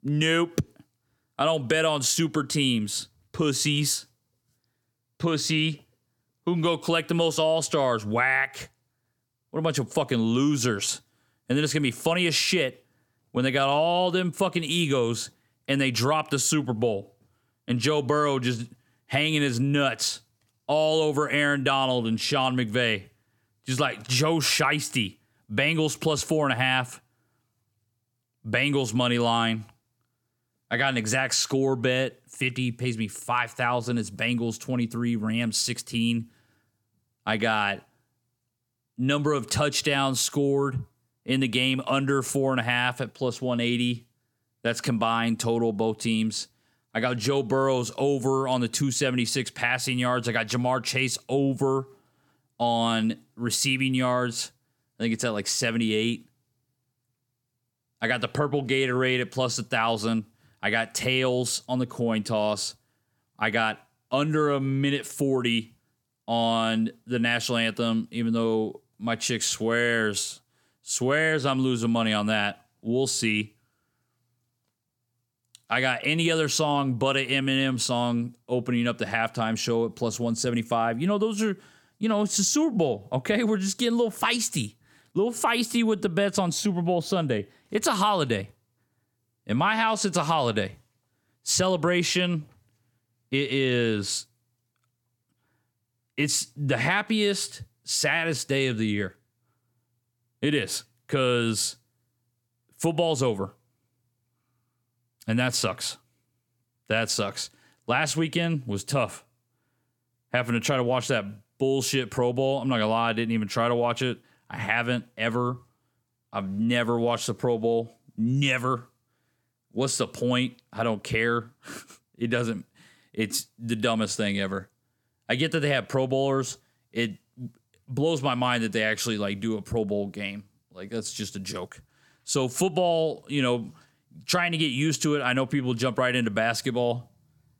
Nope. I don't bet on super teams. Pussies. Pussy. Who can go collect the most All-Stars? Whack. What a bunch of fucking losers. And then it's going to be funny as shit. When they got all them fucking egos and they dropped the Super Bowl. And Joe Burrow just hanging his nuts all over Aaron Donald and Sean McVay. Just like Joe Scheisty. Bengals plus four and a half. Bengals money line. I got an exact score bet 50 pays me 5,000. It's Bengals 23, Rams 16. I got number of touchdowns scored. In the game, under four and a half at plus one eighty, that's combined total both teams. I got Joe Burrow's over on the two seventy six passing yards. I got Jamar Chase over on receiving yards. I think it's at like seventy eight. I got the purple Gatorade at plus a thousand. I got tails on the coin toss. I got under a minute forty on the national anthem, even though my chick swears swears i'm losing money on that we'll see i got any other song but a eminem song opening up the halftime show at plus 175 you know those are you know it's a super bowl okay we're just getting a little feisty a little feisty with the bets on super bowl sunday it's a holiday in my house it's a holiday celebration it is it's the happiest saddest day of the year it is because football's over. And that sucks. That sucks. Last weekend was tough. Having to try to watch that bullshit Pro Bowl. I'm not going to lie, I didn't even try to watch it. I haven't ever. I've never watched the Pro Bowl. Never. What's the point? I don't care. it doesn't, it's the dumbest thing ever. I get that they have Pro Bowlers. It, blows my mind that they actually like do a pro bowl game. Like that's just a joke. So football, you know, trying to get used to it. I know people jump right into basketball,